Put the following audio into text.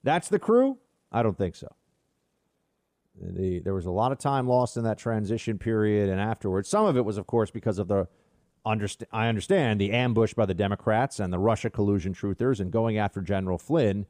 that's the crew?" I don't think so. The, there was a lot of time lost in that transition period and afterwards. Some of it was, of course, because of the understand. I understand the ambush by the Democrats and the Russia collusion truthers and going after General Flynn.